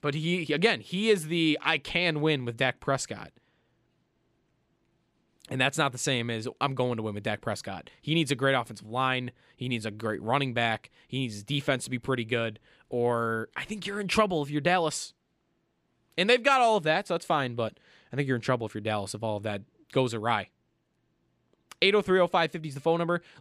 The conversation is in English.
But he again, he is the I can win with Dak Prescott. And that's not the same as I'm going to win with Dak Prescott. He needs a great offensive line. He needs a great running back. He needs his defense to be pretty good. Or I think you're in trouble if you're Dallas. And they've got all of that, so that's fine. But I think you're in trouble if you're Dallas if all of that goes awry. 8030550 is the phone number.